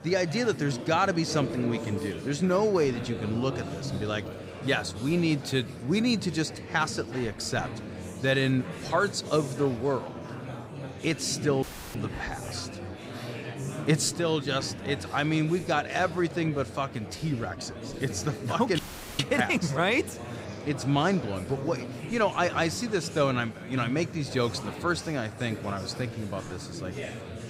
the idea that there's gotta be something we can do. There's no way that you can look at this and be like, yes, we need to we need to just tacitly accept that in parts of the world, it's still the past. It's still just it's. I mean, we've got everything but fucking T Rexes. It's the fucking no kidding, past. right. It's mind blowing. But what you know, I I see this though, and I'm you know I make these jokes, and the first thing I think when I was thinking about this is like,